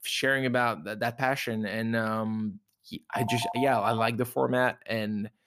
sharing about that, that passion and um, I just yeah I like the format and